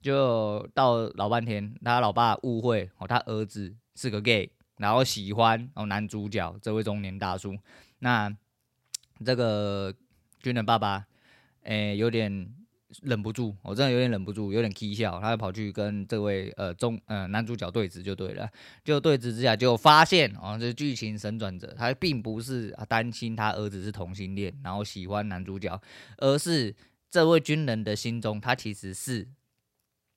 就到老半天，他老爸误会哦，他儿子是个 gay。然后喜欢哦男主角这位中年大叔，那这个军人爸爸，诶有点忍不住，我、哦、真的有点忍不住，有点 k 笑，他就跑去跟这位呃中呃男主角对峙就对了，就对峙之下就发现哦这、就是、剧情神转折，他并不是担心他儿子是同性恋，然后喜欢男主角，而是这位军人的心中他其实是